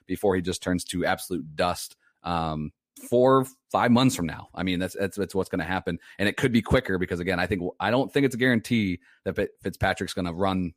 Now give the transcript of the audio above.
before he just turns to absolute dust. Um, four five months from now i mean that's that's, that's what's going to happen and it could be quicker because again i think i don't think it's a guarantee that fitzpatrick's going to run